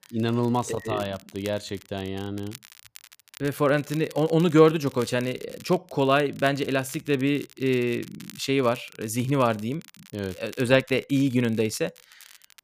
İnanılmaz hata ee, yaptı gerçekten yani. Ve Forentine on, onu gördü Djokovic. Hani çok kolay bence elastikle bir e, şeyi var zihni var diyeyim. Evet. Özellikle iyi günündeyse.